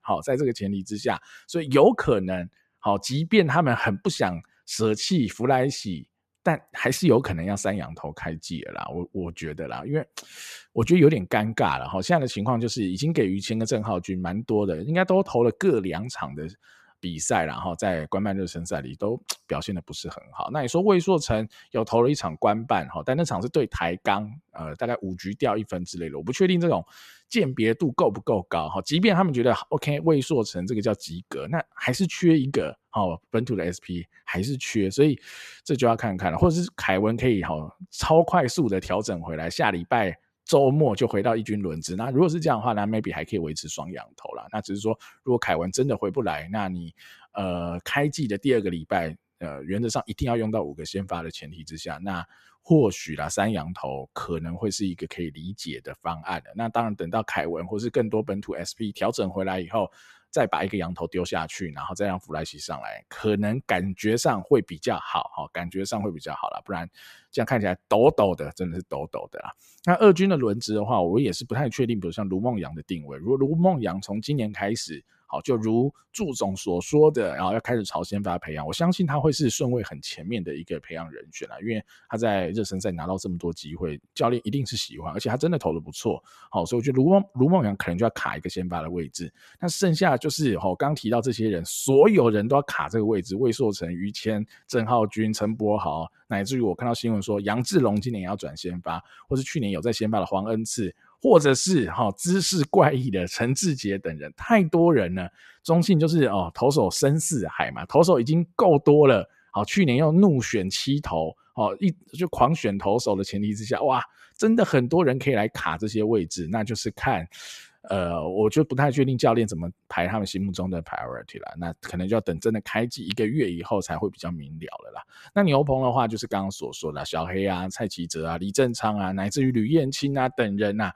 好，在这个前提之下，所以有可能好，即便他们很不想舍弃弗莱西，但还是有可能要三羊头开机了啦。我我觉得啦，因为我觉得有点尴尬了。好，现在的情况就是已经给于谦跟郑浩君蛮多的，应该都投了各两场的。比赛，然后在官办热身赛里都表现的不是很好。那你说魏硕成有投了一场官办哈，但那场是对台钢，呃，大概五局掉一分之类的，我不确定这种鉴别度够不够高哈。即便他们觉得 OK，魏硕成这个叫及格，那还是缺一个哈，本土的 SP 还是缺，所以这就要看看了，或者是凯文可以好超快速的调整回来，下礼拜。周末就回到一军轮值，那如果是这样的话，那 maybe 还可以维持双羊头啦。那只是说，如果凯文真的回不来，那你呃开季的第二个礼拜，呃原则上一定要用到五个先发的前提之下，那或许啦三羊头可能会是一个可以理解的方案那当然等到凯文或是更多本土 S P 调整回来以后。再把一个羊头丢下去，然后再让弗莱西上来，可能感觉上会比较好哈、啊，感觉上会比较好了。不然这样看起来抖抖的，真的是抖抖的啦、啊。那二军的轮值的话，我也是不太确定。比如像卢梦阳的定位，如果卢梦阳从今年开始。就如祝总所说的，然后要开始朝先发培养，我相信他会是顺位很前面的一个培养人选了、啊，因为他在热身赛拿到这么多机会，教练一定是喜欢，而且他真的投的不错。好，所以我觉得卢梦卢梦洋可能就要卡一个先发的位置，那剩下的就是哦，刚提到这些人，所有人都要卡这个位置。魏硕成、于谦、郑浩君、陈柏豪，乃至于我看到新闻说杨志龙今年要转先发，或是去年有在先发的黄恩赐。或者是哈姿势怪异的陈志杰等人，太多人了。中信就是哦，投手深似海嘛，投手已经够多了。好、哦，去年又怒选七投，哦，一就狂选投手的前提之下，哇，真的很多人可以来卡这些位置，那就是看。呃，我就不太确定教练怎么排他们心目中的 priority 了，那可能就要等真的开机一个月以后才会比较明了了啦。那牛鹏的话，就是刚刚所说的，小黑啊、蔡奇哲啊、李正昌啊，乃至于吕燕青啊等人呐、啊